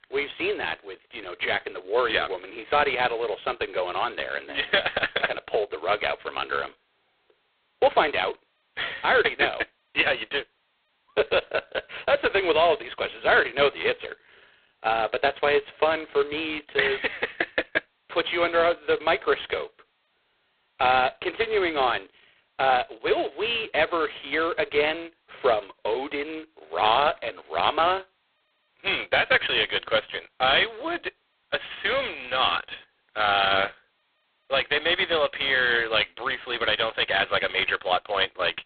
we've seen that with you know jack and the warrior yeah. woman he thought he had a little something going on there and yeah. kind of pulled the rug out from under him we'll find out i already know yeah you do that's the thing with all of these questions i already know the answer uh, but that's why it's fun for me to put you under the microscope uh, continuing on uh will we ever hear again from Odin, Ra and Rama? Hmm, that's actually a good question. I would assume not. Uh like they maybe they'll appear like briefly, but I don't think as like a major plot point like